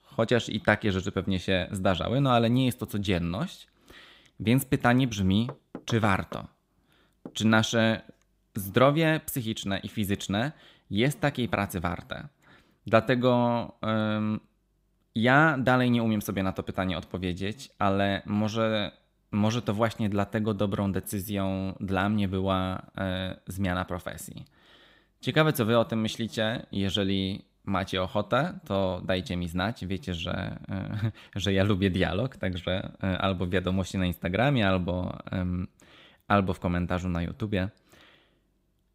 chociaż i takie rzeczy pewnie się zdarzały, no ale nie jest to codzienność. Więc pytanie brzmi: czy warto? Czy nasze zdrowie psychiczne i fizyczne? Jest takiej pracy warte. Dlatego ym, ja dalej nie umiem sobie na to pytanie odpowiedzieć, ale może, może to właśnie dlatego dobrą decyzją dla mnie była y, zmiana profesji. Ciekawe co wy o tym myślicie. Jeżeli macie ochotę, to dajcie mi znać. Wiecie, że, y, że ja lubię dialog. Także y, albo w wiadomości na Instagramie, albo, ym, albo w komentarzu na YouTubie.